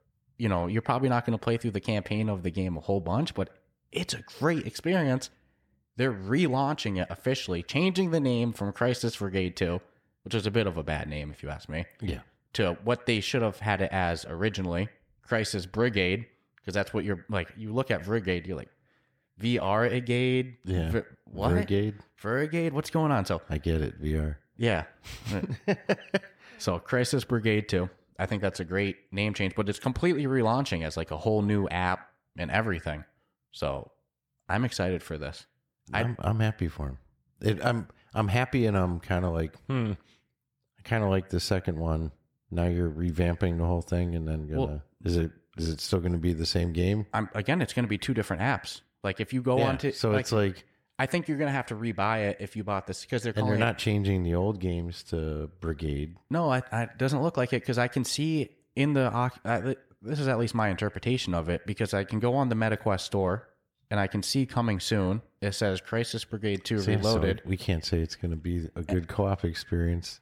You know, you're probably not gonna play through the campaign of the game a whole bunch, but it's a great experience. They're relaunching it officially, changing the name from Crisis Brigade Two, which is a bit of a bad name, if you ask me. Yeah. To what they should have had it as originally, Crisis Brigade, because that's what you're like. You look at Brigade, you're like, VR agade Yeah. V- what? Brigade. Brigade. What's going on? So I get it, VR. Yeah. so Crisis Brigade Two. I think that's a great name change, but it's completely relaunching as like a whole new app and everything. So I'm excited for this. I'd, I'm I'm happy for him. I am I'm, I'm happy and I'm kind of like hmm I kind of like the second one. Now you're revamping the whole thing and then going to well, is it is it still going to be the same game? I'm again it's going to be two different apps. Like if you go yeah, on to So like, it's like I think you're going to have to rebuy it if you bought this because they're calling, And you're not changing the old games to Brigade. No, I it, it doesn't look like it because I can see in the uh, this is at least my interpretation of it because I can go on the MetaQuest store and I can see coming soon. It says Crisis Brigade Two Reloaded. Yeah, so we can't say it's going to be a good and, co-op experience.